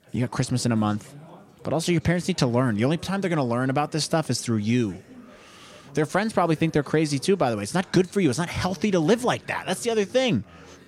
You got Christmas in a month. But also, your parents need to learn. The only time they're going to learn about this stuff is through you. Their friends probably think they're crazy, too, by the way. It's not good for you. It's not healthy to live like that. That's the other thing.